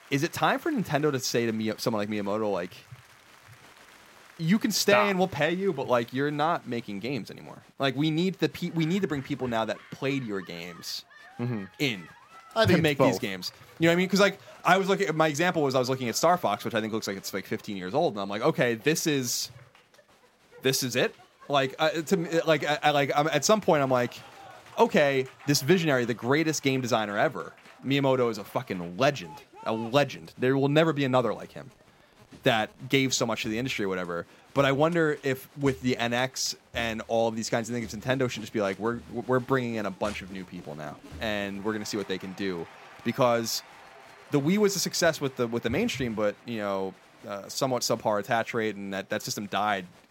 is it time for Nintendo to say to me, someone like Miyamoto, like? You can stay Stop. and we'll pay you, but like you're not making games anymore. Like we need the pe- we need to bring people now that played your games mm-hmm. in to make both. these games. You know what I mean? Because like I was looking, my example was I was looking at Star Fox, which I think looks like it's like 15 years old, and I'm like, okay, this is this is it. Like uh, to like I, I, like I'm, at some point I'm like, okay, this visionary, the greatest game designer ever, Miyamoto is a fucking legend, a legend. There will never be another like him. That gave so much to the industry or whatever, but I wonder if with the NX and all of these kinds of things Nintendo should just be like we're we're bringing in a bunch of new people now and we're gonna see what they can do because the Wii was a success with the with the mainstream but you know uh, somewhat subpar attach rate and that that system died